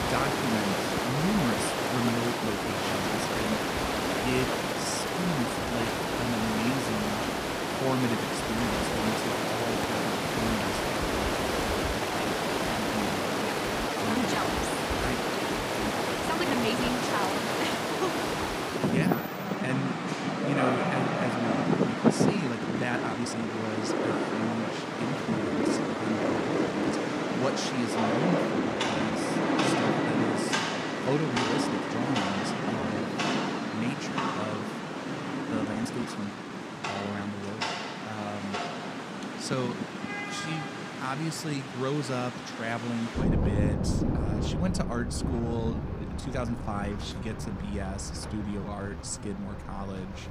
document numerous remote locations and it sounds like an amazing formative experience going to all different corners of the globe like i can only yeah, I'm jealous. About that. I I think it sounds I think, like we're an all amazing jealous. childhood. yeah, and you know, as as we we can see, like that obviously was a huge influence on her work because what she is known for is stuff that is photorealistic drawings of nature of the landscapes from all around the world. Um, so. She obviously grows up traveling quite a bit. Uh, she went to art school, two thousand five. She gets a BS Studio Art, Skidmore College,